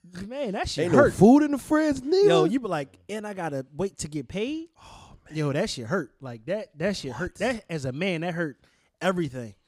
Man, that shit Ain't hurt. no Food in the friends, neither. yo. You be like, and I gotta wait to get paid. Oh, man. Yo, that shit hurt like that. That shit what? hurt. That as a man, that hurt everything.